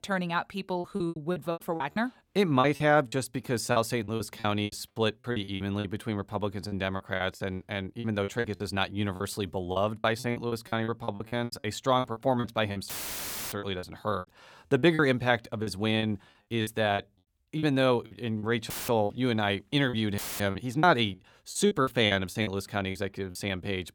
turning out people who would vote for Wagner? It might have just because South St. Louis County is split pretty evenly between Republicans and Democrats. And, and even though Trinkets is not universally beloved by St. Louis County Republicans, a strong performance by him certainly doesn't hurt. The bigger impact of his win is that even though in Rachel you and I interviewed him he's not a super fan of St. Louis County executive Sam Page